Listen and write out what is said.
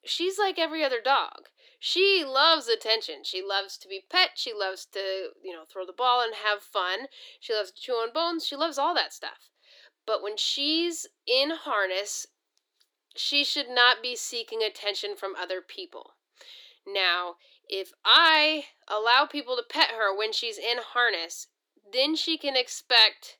She's like every other dog. She loves attention. She loves to be pet. She loves to, you know, throw the ball and have fun. She loves to chew on bones. She loves all that stuff. But when she's in harness, she should not be seeking attention from other people. Now, if I allow people to pet her when she's in harness, then she can expect